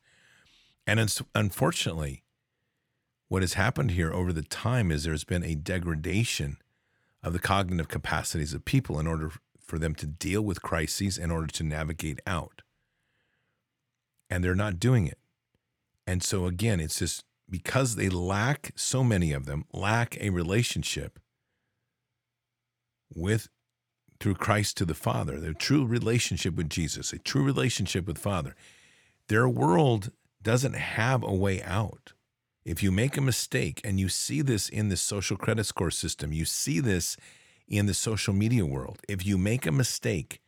And unfortunately, what has happened here over the time is there's been a degradation of the cognitive capacities of people in order for them to deal with crises in order to navigate out and they're not doing it and so again it's just because they lack so many of them lack a relationship with through christ to the father their true relationship with jesus a true relationship with father their world doesn't have a way out if you make a mistake and you see this in the social credit score system you see this. In the social media world, if you make a mistake,